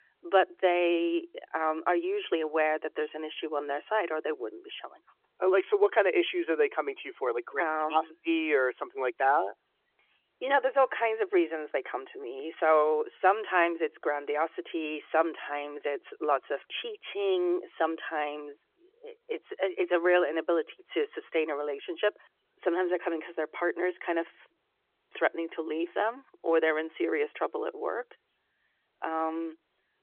but they um, are usually aware that there's an issue on their side or they wouldn't be showing up like so what kind of issues are they coming to you for like grandiosity um, or something like that you know there's all kinds of reasons they come to me so sometimes it's grandiosity sometimes it's lots of cheating sometimes it's it's a real inability to sustain a relationship sometimes they're coming because their partner's kind of threatening to leave them or they're in serious trouble at work um,